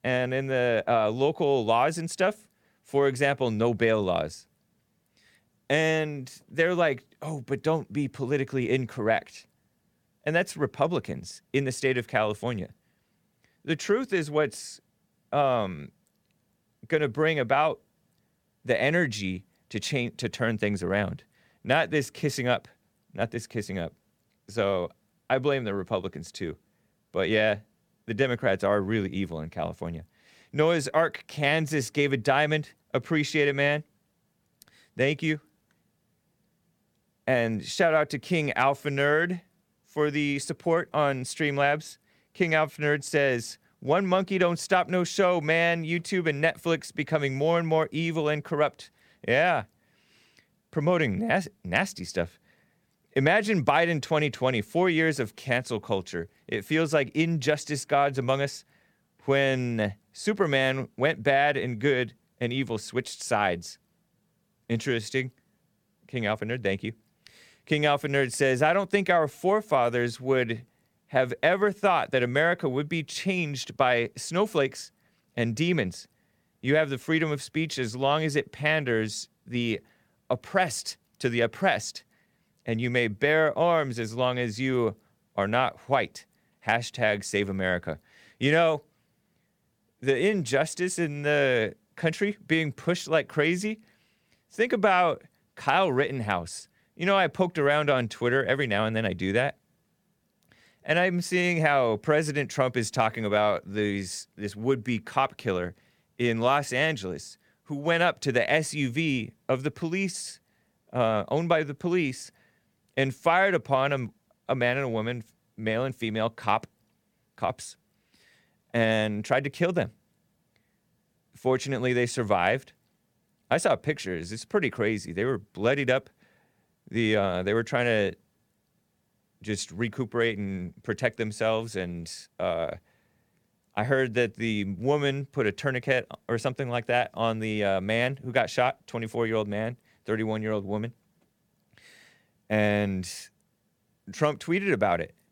and in the uh, local laws and stuff for example no bail laws and they're like oh but don't be politically incorrect and that's republicans in the state of california the truth is what's um, going to bring about the energy to change to turn things around not this kissing up not this kissing up. So I blame the Republicans too. But yeah, the Democrats are really evil in California. Noah's Ark, Kansas gave a diamond. Appreciate it, man. Thank you. And shout out to King Alpha Nerd for the support on Streamlabs. King Alpha Nerd says One monkey don't stop no show, man. YouTube and Netflix becoming more and more evil and corrupt. Yeah. Promoting nasty, nasty stuff. Imagine Biden 2020, four years of cancel culture. It feels like injustice, gods among us, when Superman went bad and good and evil switched sides. Interesting. King Alpha Nerd, thank you. King Alpha Nerd says, I don't think our forefathers would have ever thought that America would be changed by snowflakes and demons. You have the freedom of speech as long as it panders the oppressed to the oppressed. And you may bear arms as long as you are not white. Hashtag save America. You know, the injustice in the country being pushed like crazy. Think about Kyle Rittenhouse. You know, I poked around on Twitter every now and then I do that. And I'm seeing how President Trump is talking about these this would-be cop killer in Los Angeles who went up to the SUV of the police, uh, owned by the police. And fired upon a, a man and a woman, male and female, cop, cops, and tried to kill them. Fortunately, they survived. I saw pictures. It's pretty crazy. They were bloodied up. The uh, they were trying to just recuperate and protect themselves. And uh, I heard that the woman put a tourniquet or something like that on the uh, man who got shot. 24-year-old man, 31-year-old woman and Trump tweeted about it